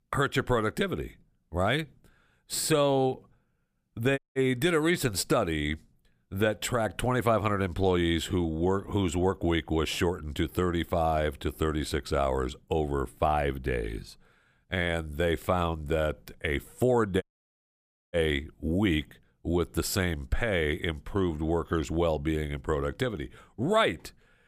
hurt your productivity right so they did a recent study that tracked 2,500 employees who work, whose work week was shortened to 35 to 36 hours over five days and they found that a four-day week with the same pay improved workers' well-being and productivity right